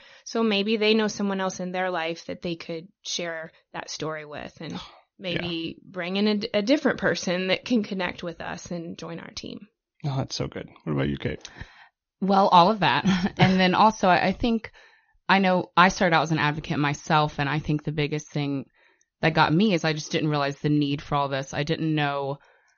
So maybe they know someone else in their life that they could share that story with and oh, maybe yeah. bring in a, a different person that can connect with us and join our team oh that's so good what about you kate well all of that and then also i think i know i started out as an advocate myself and i think the biggest thing that got me is i just didn't realize the need for all this i didn't know